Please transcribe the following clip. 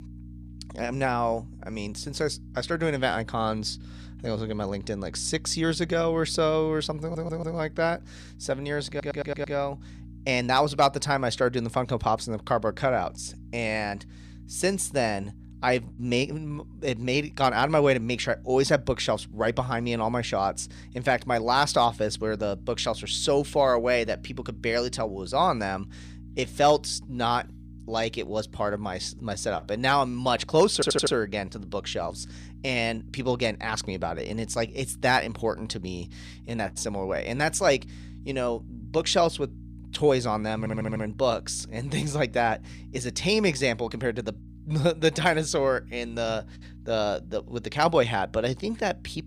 I'm now, I mean, since I, I started doing event icons, I think I was looking at my LinkedIn like six years ago or so, or something like that, seven years ago. And that was about the time I started doing the Funko Pops and the cardboard cutouts. And since then, i've made it made it gone out of my way to make sure i always have bookshelves right behind me in all my shots in fact my last office where the bookshelves were so far away that people could barely tell what was on them it felt not like it was part of my my setup and now i'm much closer again to the bookshelves and people again ask me about it and it's like it's that important to me in that similar way and that's like you know bookshelves with toys on them and books and things like that is a tame example compared to the the dinosaur in the, the the with the cowboy hat but i think that